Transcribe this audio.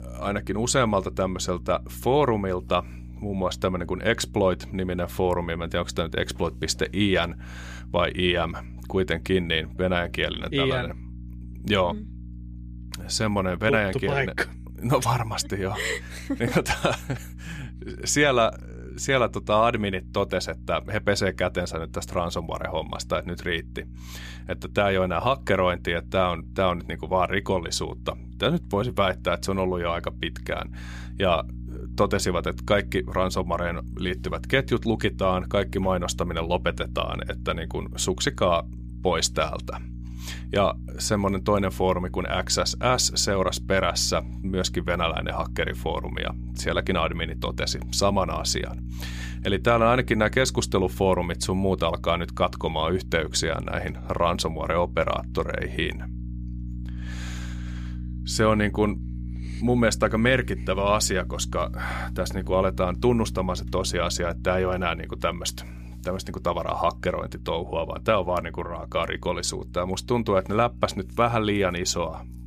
ainakin useammalta tämmöiseltä foorumilta, muun muassa tämmöinen kuin Exploit-niminen foorumi, mä en tiedä, tämä nyt exploit.in vai im, kuitenkin, niin venäjänkielinen tällainen, yeah. joo, mm-hmm. semmoinen venäjänkielinen, no varmasti joo, siellä, siellä tota adminit totesi, että he pesevät kätensä nyt tästä ransomware-hommasta, että nyt riitti, että tämä ei ole enää hakkerointi, tämä tää on, tää on nyt niinku vaan rikollisuutta, tää nyt voisi väittää, että se on ollut jo aika pitkään, ja totesivat, että kaikki ransomareen liittyvät ketjut lukitaan, kaikki mainostaminen lopetetaan, että niin kuin suksikaa pois täältä. Ja semmoinen toinen foorumi kuin XSS seuras perässä myöskin venäläinen hakkerifoorumi ja sielläkin admini totesi saman asian. Eli täällä on ainakin nämä keskustelufoorumit sun muut alkaa nyt katkomaan yhteyksiä näihin ransomware-operaattoreihin. Se on niin kuin Mun mielestä aika merkittävä asia, koska tässä niin kuin aletaan tunnustamaan se tosiasia, että tämä ei ole enää niin niin tavaraa hakkerointitouhua, vaan tämä on vaan niin kuin raakaa rikollisuutta. Ja musta tuntuu, että ne läppäs nyt vähän liian isoa